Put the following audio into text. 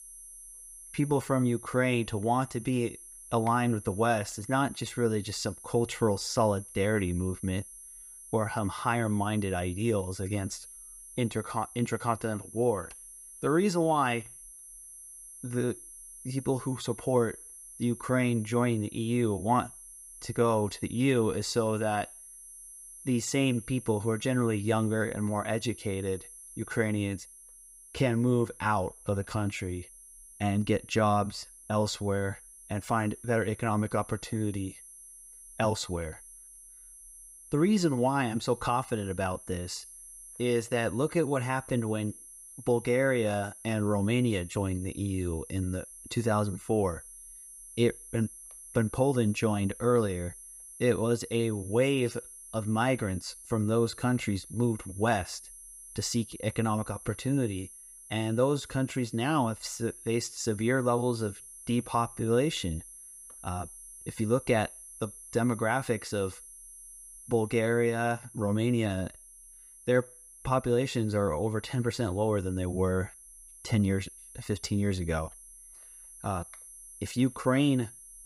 people from ukraine to want to be aligned with the west is not just really just some cultural solidarity movement or some higher-minded ideals against intercontinental war. the reason why, the people who support the Ukraine joining the EU want to go to the EU is so that these same people who are generally younger and more educated Ukrainians can move out of the country and get jobs elsewhere and find better economic opportunity elsewhere. The reason why I'm so confident about this is that look at what happened when Bulgaria and Romania joined the EU in the 2004 it when Poland joined earlier it was a wave of migrants from those countries moved west to seek economic opportunity and those countries now have faced severe levels of depopulation uh, if you look at the demographics of Bulgaria Romania they're Populations are over 10% lower than they were 10 years, 15 years ago. Uh, if Ukraine